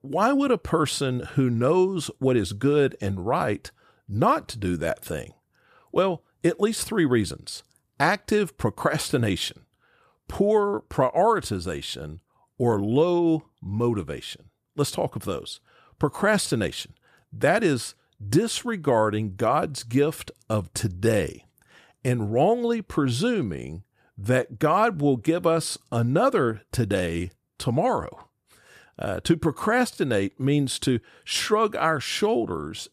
why would a person who knows what is good and right not to do that thing? Well, at least three reasons: active procrastination, poor prioritization, or low motivation. Let's talk of those. Procrastination, that is disregarding God's gift of today and wrongly presuming that God will give us another today tomorrow. Uh, to procrastinate means to shrug our shoulders